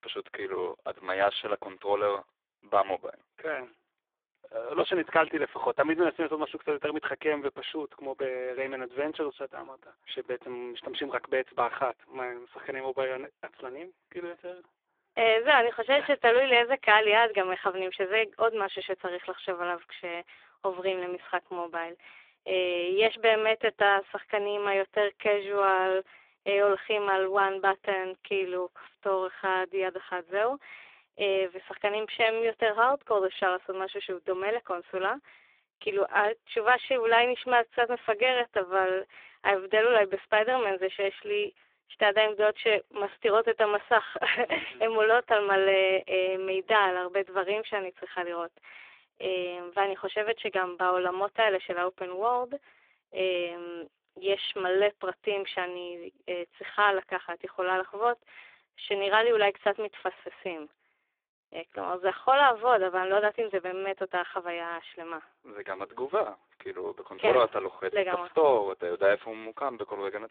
פשוט כאילו הדמיה של הקונטרולר במובייל? כן. לא שנתקלתי לפחות, תמיד מנסים לעשות משהו קצת יותר מתחכם ופשוט, כמו בריימן אדוונצ'רס שאתה אמרת, שבעצם משתמשים רק באצבע אחת. מה, שחקנים מובייל עצלנים? כאילו, יותר? זהו, אני חושבת שתלוי לאיזה קהל יעד גם מכוונים, שזה עוד משהו שצריך לחשוב עליו כשעוברים למשחק מובייל. יש באמת את השחקנים היותר casual, הולכים על one button, כאילו כפתור אחד, יד אחת, זהו. ושחקנים שהם יותר hardcore, אפשר לעשות משהו שהוא דומה לקונסולה. כאילו, התשובה שאולי נשמע קצת מפגרת, אבל ההבדל אולי בספיידרמן זה שיש לי שתי ידיים גדולות שמסתירות את המסך, הן עולות על מלא מידע, על הרבה דברים שאני צריכה לראות. ואני חושבת שגם בעולמות האלה של ה-open word, יש מלא פרטים שאני צריכה לקחת, יכולה לחוות, שנראה לי אולי קצת מתפספסים. כלומר, זה יכול לעבוד, אבל אני לא יודעת אם זה באמת אותה חוויה שלמה. זה גם התגובה, כאילו, בקונטרולר כן, אתה לוחץ לגמרי. על תפתור, אתה יודע איפה הוא מוקם בכל רגע